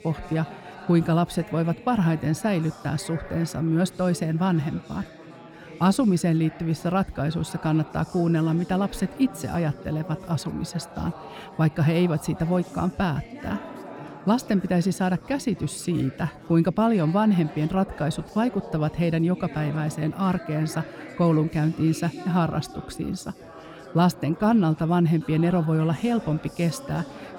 pohtia, kuinka lapset voivat parhaiten säilyttää suhteensa myös toiseen vanhempaan. Asumiseen liittyvissä ratkaisuissa kannattaa kuunnella, mitä lapset itse ajattelevat asumisestaan, vaikka he eivät siitä voikaan päättää. Lasten pitäisi saada käsitys siitä, kuinka paljon vanhempien ratkaisut vaikuttavat heidän jokapäiväiseen arkeensa, koulunkäyntiinsä ja harrastuksiinsa. Lasten kannalta vanhempien ero voi olla helpompi kestää,